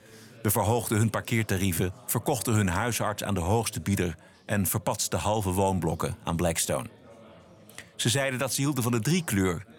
We verhoogden hun parkeertarieven, verkochten hun huisarts aan de hoogste bieder en verpatsten halve woonblokken aan Blackstone. Ze zeiden dat ze hielden van de driekleur.